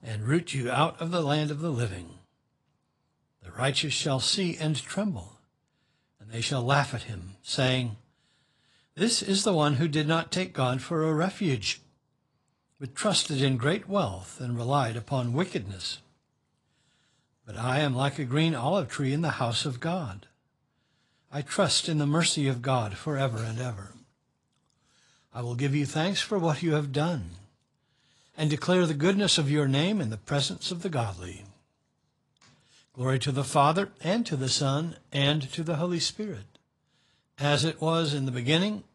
and root you out of the land of the living. The righteous shall see and tremble, and they shall laugh at him, saying, This is the one who did not take God for a refuge, but trusted in great wealth and relied upon wickedness. But I am like a green olive tree in the house of God. I trust in the mercy of God forever and ever. I will give you thanks for what you have done, and declare the goodness of your name in the presence of the godly. Glory to the Father, and to the Son, and to the Holy Spirit. As it was in the beginning,